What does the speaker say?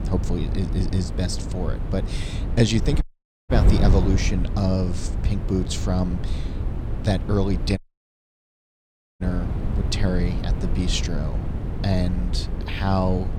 hopefully is, is best for it. But as you think about the evolution of Pink Boots from that early dinner with Terry at the bistro and how